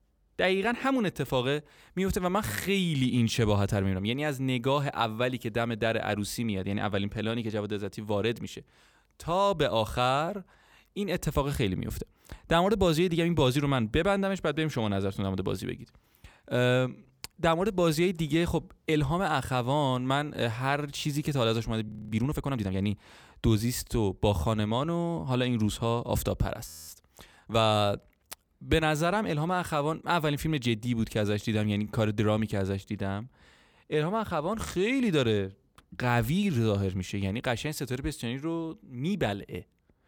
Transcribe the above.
دقیقا همون اتفاق میفته و من خیلی این شباهت میبینم یعنی از نگاه اولی که دم در عروسی میاد یعنی اولین پلانی که جواد عزتی وارد میشه تا به آخر این اتفاق خیلی میفته در مورد بازی دیگه این بازی رو من ببندمش بعد بریم شما نظرتون در مورد بازی بگید در مورد بازی دیگه خب الهام اخوان من هر چیزی که تا حالا ازش اومده بیرون رو فکر کنم دیدم یعنی دوزیست و با خانمان و حالا این روزها آفتاب پرست و به نظرم الهام اخوان اولین فیلم جدی بود که ازش دیدم یعنی کار درامی که ازش دیدم الهام اخوان خیلی داره قوی رو ظاهر میشه یعنی قشنگ ستاره پستانی رو میبلعه